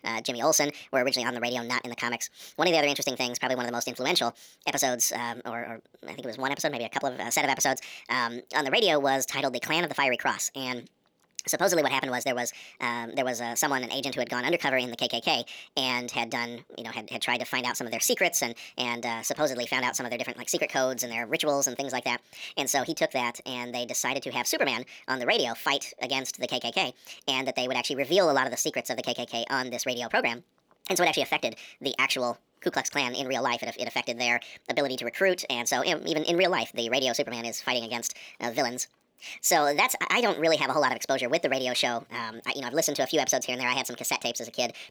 uh, Jimmy Olsen, were originally on the radio, not in the comics. One of the other interesting things, probably one of the most influential episodes, um, or, or I think it was one episode, maybe a couple of uh, set of episodes um, on the radio, was titled "The Clan of the Fiery Cross." And supposedly, what happened was there was um, there was uh, someone, an agent who had gone undercover in the KKK and had done you know had, had tried to find out some of their secrets and and uh, supposedly found out some of their different like secret codes and their rituals and things like that and so he took that and they decided to have superman on the radio fight against the kkk and that they would actually reveal a lot of the secrets of the kkk on this radio program and so it actually affected the actual Ku Klux Klan in real life. It, it affected their ability to recruit. And so, you know, even in real life, the radio Superman is fighting against uh, villains. So, that's, I don't really have a whole lot of exposure with the radio show. Um, I you know I've listened to a few episodes here and there. I had some cassette tapes as a kid